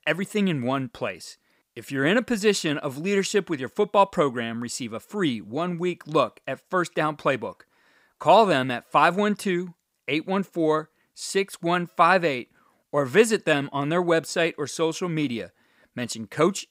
everything in one place. If you're in a position of leadership with your football program, receive a free one week look at First Down Playbook. Call them at 512 814 6158. Or visit them on their website or social media. Mention Coach